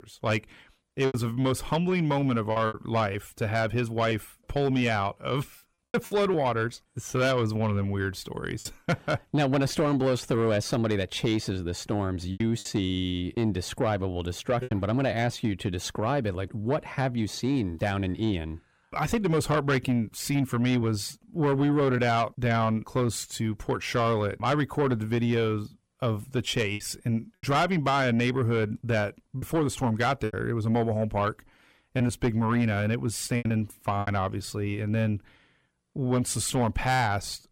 Like, it was the most humbling moment of our life to have his wife pull me out of. The floodwaters. So that was one of them weird stories. now, when a storm blows through, as somebody that chases the storms, you see indescribable destruction. Yeah. But I'm going to ask you to describe it. Like, what have you seen down in Ian? I think the most heartbreaking scene for me was where we rode it out down close to Port Charlotte. I recorded the videos of the chase and driving by a neighborhood that before the storm got there, it was a mobile home park and this big marina, and it was standing fine, obviously. And then once the storm passed